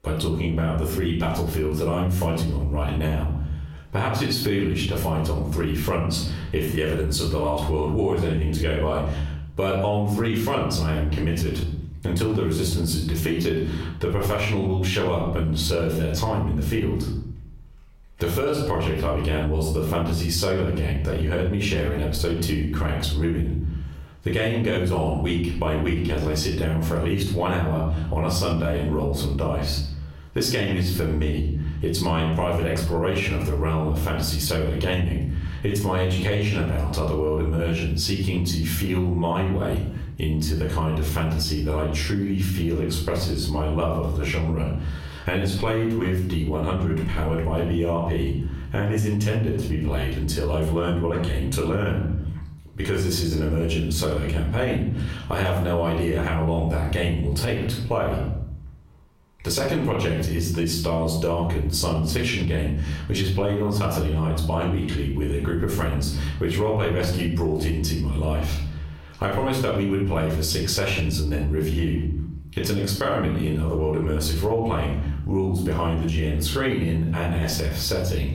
by talking about the three battlefields that I'm fighting on right now. Perhaps it's foolish to fight on three fronts if the evidence of the last world war is anything to go by, but on three fronts I am committed. Until the resistance is defeated, the professional will show up and serve their time in the field. The first project I began was the fantasy solo game that you heard me share in episode two Craig's Ruin. The game goes on week by week as I sit down for at least one hour on a Sunday and roll some dice. This game is for me. It's my private exploration of the realm of fantasy solo gaming. It's my education about otherworld immersion, seeking to feel my way into the kind of fantasy that I truly feel expresses my love of the genre. And it's played with D100 powered by BRP and is intended to be played until I've learned what I came to learn. Because this is an emergent solo campaign, I have no idea how long that game will take to play. The second project is the Stars Darkened science fiction game, which is played on Saturday nights bi weekly with a group of friends, which Roleplay Rescue brought into my life. I promised that we would play for six sessions and then review. It's an experiment in otherworld immersive role playing, rules behind the GM screen in an SF setting